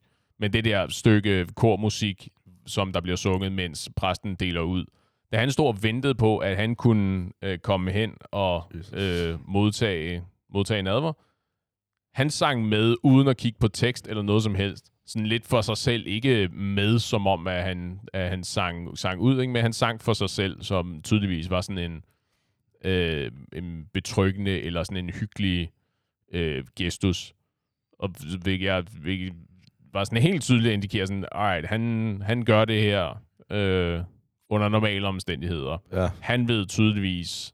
Men det der stykke kormusik som der bliver sunget, mens præsten deler ud. Da han stod og ventede på, at han kunne øh, komme hen og øh, modtage en modtage han sang med uden at kigge på tekst eller noget som helst. Sådan lidt for sig selv, ikke med som om, at han, at han sang, sang ud, ikke? men han sang for sig selv, som tydeligvis var sådan en, øh, en betryggende eller sådan en hyggelig øh, gestus, Og hvilket jeg... Vil var sådan helt tydeligt indikere sådan, at right, han, han gør det her øh, under normale omstændigheder. Ja. Han ved tydeligvis,